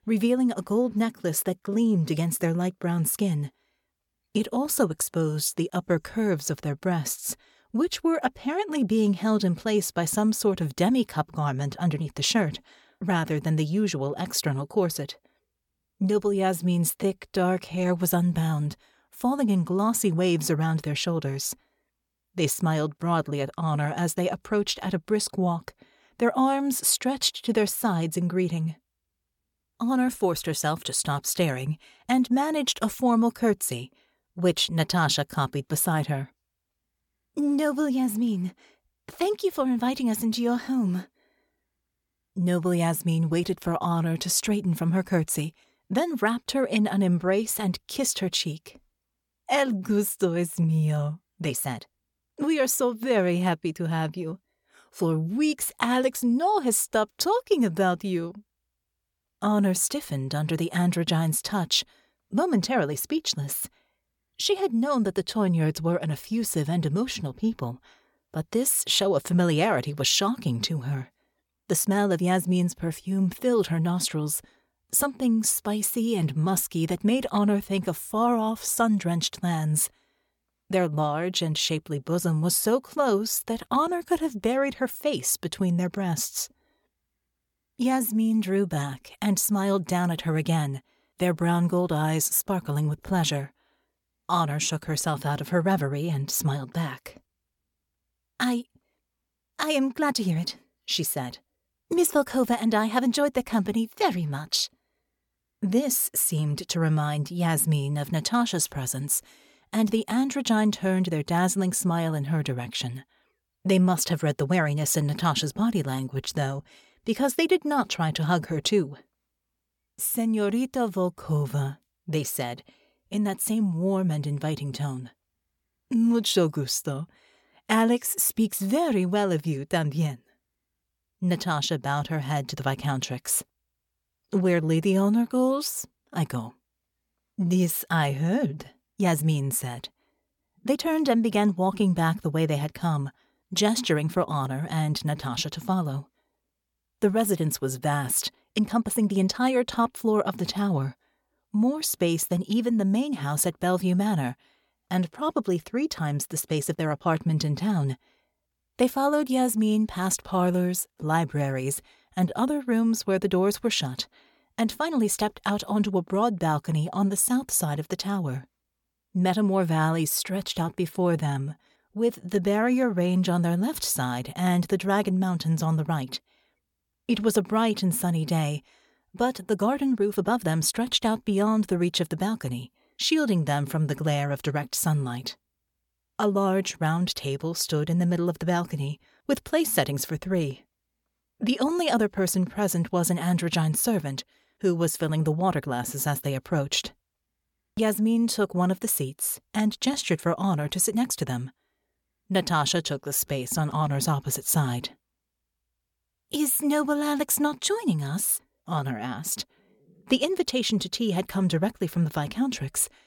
revealing a gold necklace that gleamed against their light brown skin. It also exposed the upper curves of their breasts, which were apparently being held in place by some sort of demi cup garment underneath the shirt rather than the usual external corset noble yasmin's thick dark hair was unbound falling in glossy waves around their shoulders they smiled broadly at honor as they approached at a brisk walk their arms stretched to their sides in greeting honor forced herself to stop staring and managed a formal curtsey which natasha copied beside her. Noble Yasmine, thank you for inviting us into your home. Noble Yasmine waited for Honor to straighten from her curtsy, then wrapped her in an embrace and kissed her cheek. El gusto es mio. They said, "We are so very happy to have you." For weeks, Alex no has stopped talking about you. Honor stiffened under the androgynes' touch, momentarily speechless. She had known that the Toinyards were an effusive and emotional people, but this show of familiarity was shocking to her. The smell of Yasmine's perfume filled her nostrils, something spicy and musky that made Honor think of far-off, sun-drenched lands. Their large and shapely bosom was so close that Honor could have buried her face between their breasts. Yasmine drew back and smiled down at her again, their brown-gold eyes sparkling with pleasure. Honor shook herself out of her reverie and smiled back. I... I am glad to hear it, she said. Miss Volkova and I have enjoyed the company very much. This seemed to remind Yasmine of Natasha's presence, and the androgyne turned their dazzling smile in her direction. They must have read the wariness in Natasha's body language, though, because they did not try to hug her, too. Senorita Volkova, they said, in that same warm and inviting tone, Mucho gusto. Alex speaks very well of you, tambien. Natasha bowed her head to the Viscountrix. Where Lady Honor goes, I go. This I heard, Yasmin said. They turned and began walking back the way they had come, gesturing for Honor and Natasha to follow. The residence was vast, encompassing the entire top floor of the tower. More space than even the main house at Bellevue Manor, and probably three times the space of their apartment in town, they followed Yasmin past parlors, libraries, and other rooms where the doors were shut, and finally stepped out onto a broad balcony on the south side of the tower. Metamore Valley stretched out before them, with the Barrier Range on their left side and the Dragon Mountains on the right. It was a bright and sunny day but the garden roof above them stretched out beyond the reach of the balcony shielding them from the glare of direct sunlight a large round table stood in the middle of the balcony with place settings for three the only other person present was an androgynous servant who was filling the water glasses as they approached yasmin took one of the seats and gestured for honor to sit next to them natasha took the space on honor's opposite side is noble alex not joining us Honor asked. The invitation to tea had come directly from the Viscountrix,